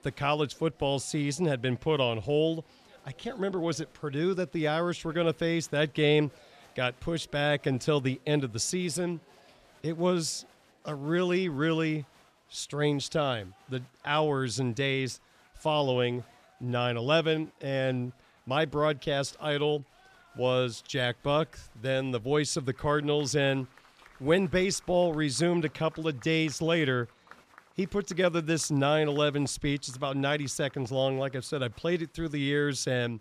The college football season had been put on hold. I can't remember, was it Purdue that the Irish were going to face? That game got pushed back until the end of the season. It was a really, really strange time the hours and days following 9-11 and my broadcast idol was jack buck then the voice of the cardinals and when baseball resumed a couple of days later he put together this 9-11 speech it's about 90 seconds long like i said i played it through the years and